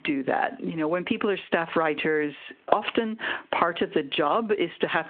do that. You know, when people are staff writers, often part of the job is to